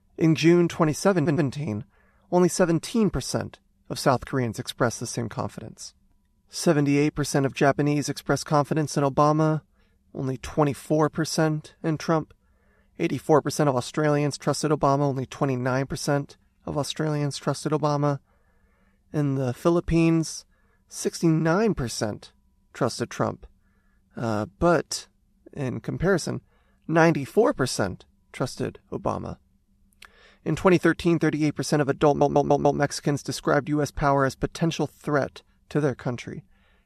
In June 2017, only 17% of South Koreans expressed the same confidence. 78% of Japanese expressed confidence in Obama, only 24% in Trump. 84% of Australians trusted Obama, only 29% of Australians trusted Obama. In the Philippines, 69% trusted Trump, uh, but in comparison, 94% trusted Obama. In 2013, 38% of adult Mexicans described U.S. power as potential threat to their country.